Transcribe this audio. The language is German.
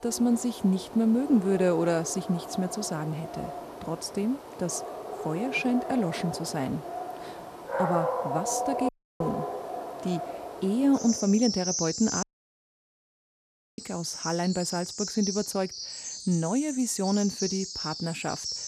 dass man sich nicht mehr mögen würde oder sich nichts mehr zu sagen hätte. Trotzdem, das Feuer scheint erloschen zu sein. Aber was dagegen tun? Die Ehe- und Familientherapeuten Arte Dommig aus Hallein bei Salzburg sind überzeugt, neue Visionen für die Partnerschaft